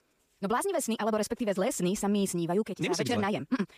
No bláznivé sny alebo respektíve zlé sny sa mi snívajú, keď Nemusie sa večer zlé. najem. Mm-mm.